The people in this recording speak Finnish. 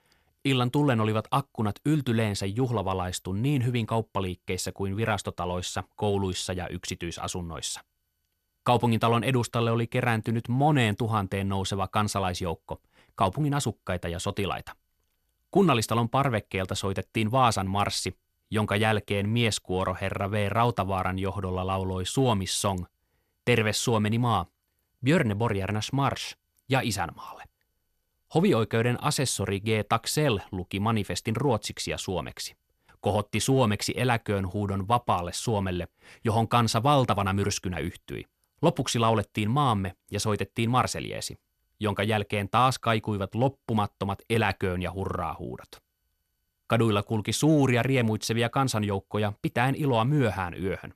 Illan tullen olivat akkunat yltyleensä juhlavalaistu niin hyvin kauppaliikkeissä kuin virastotaloissa, kouluissa ja yksityisasunnoissa. Kaupungin talon edustalle oli kerääntynyt moneen tuhanteen nouseva kansalaisjoukko, kaupungin asukkaita ja sotilaita. Kunnallistalon parvekkeelta soitettiin Vaasan marssi, jonka jälkeen mieskuoro herra V. Rautavaaran johdolla lauloi suomissong, Terve Suomeni maa! Björne Borgernas Mars ja Isänmaalle. Hovioikeuden assessori G. Taxell luki manifestin ruotsiksi ja suomeksi. Kohotti suomeksi eläköön huudon vapaalle Suomelle, johon kansa valtavana myrskynä yhtyi. Lopuksi laulettiin maamme ja soitettiin Marseliesi, jonka jälkeen taas kaikuivat loppumattomat eläköön ja hurraa huudot. Kaduilla kulki suuria riemuitsevia kansanjoukkoja pitäen iloa myöhään yöhön.